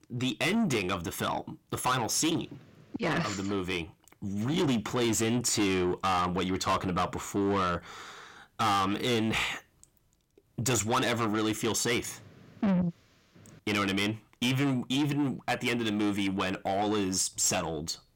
the ending of the film, the final scene yes. of the movie, really plays into um, what you were talking about before. Um, in does one ever really feel safe? Mm-hmm. You know what I mean. Even even at the end of the movie, when all is settled